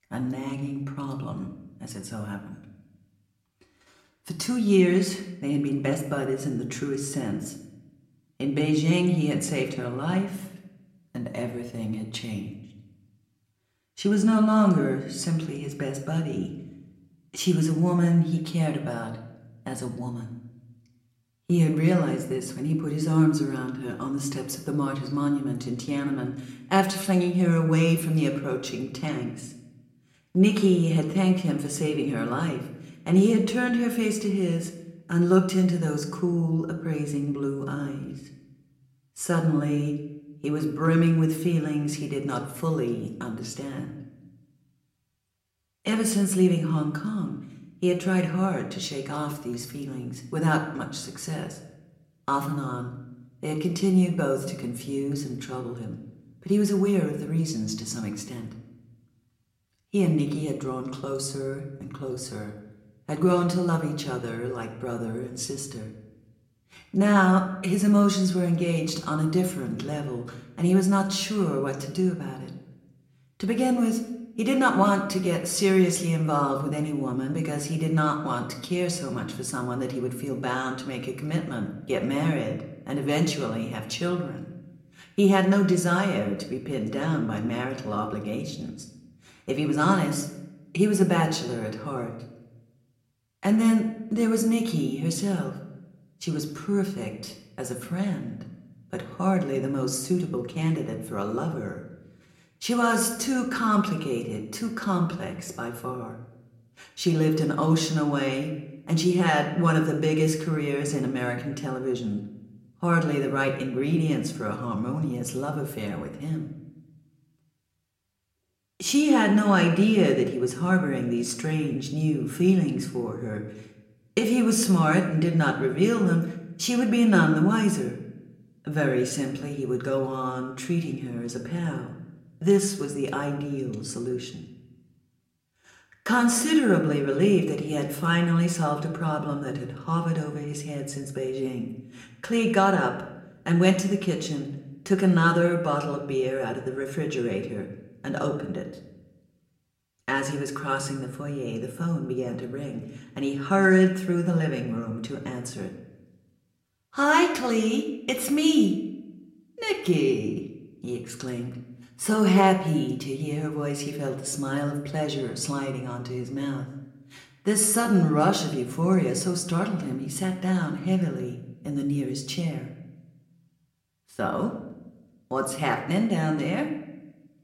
a nagging problem, as it so happened. For two years they had been best buddies in the truest sense. In Beijing he had saved her life and everything had changed. She was no longer simply his best buddy. She was a woman he cared about as a woman. He had realized this when he put his arms around her on the steps of the Martyrs' Monument in Tiananmen after flinging her away from the approaching tanks. Nicky had thanked him for saving her life, and he had turned her face to his and looked into those cool, appraising blue eyes. Suddenly, he was brimming with feelings he did not fully understand. Ever since leaving Hong Kong, he had tried hard to shake off these feelings without much success. Off and on, they had continued both to confuse and trouble him, but he was aware of the reasons to some extent. He and Nicky had drawn closer and closer, had grown to love each other like brother and sister. Now his emotions were engaged on a different level, and he was not sure what to do about it. To begin with, he did not want to get seriously involved with any woman because he did not want to care so much for someone that he would feel bound to make a commitment, get married, and eventually have children. He had no desire to be pinned down by marital obligations. If he was honest, he was a bachelor at heart. And then there was Nicky herself. She was perfect as a friend, but hardly the most suitable candidate for a lover. She was too complicated, too complex by far. She lived an ocean away, and she had one of the biggest careers in American television. Hardly the right ingredients for a harmonious love affair with him. She had no idea that he was harboring these strange new feelings for her. If he was smart and did not reveal them, she would be none the wiser. Very simply, he would go on treating her as a pal. This was the ideal solution. Considerably relieved that he had finally solved a problem that had hovered over his head since Beijing, Klee got up and went to the kitchen, took another bottle of beer out of the refrigerator, and opened it. As he was crossing the foyer, the phone began to ring, and he hurried through the living room to answer it. Hi, Clee, it's me. Nicky, he exclaimed, so happy to hear her voice he felt the smile of pleasure sliding onto his mouth. This sudden rush of euphoria so startled him he sat down heavily in the nearest chair. So, what's happening down there?